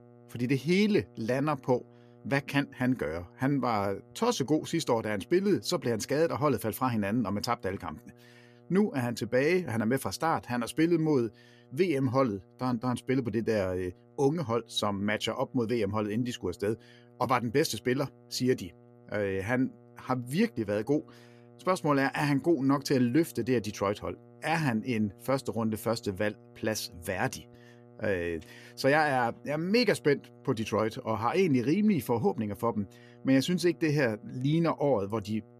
fordi det hele lander på, hvad kan han gøre? Han var tosset god sidste år, da han spillede, så blev han skadet, og holdet faldt fra hinanden, og man tabte alle kampene. Nu er han tilbage, og han er med fra start. Han har spillet mod VM-holdet. Der han en på det der uh, unge hold, som matcher op mod VM-holdet, inden de skulle afsted, og var den bedste spiller, siger de. Uh, han har virkelig været god. Spørgsmålet er, er han god nok til at løfte det her Detroit-hold? Er han en første runde, første valgplads værdig? Øh. så jeg er, jeg er mega spændt på Detroit og har egentlig rimelige forhåbninger for dem, men jeg synes ikke det her ligner året hvor de